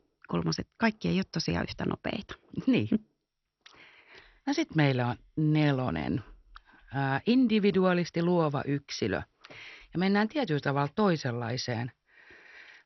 kulmaset, kaikki ei ole tosiaan yhtä nopeita. Niin. No, sitten meillä on Nelonen, individualisti luova yksilö. Ja mennään tietyllä tavalla toisenlaiseen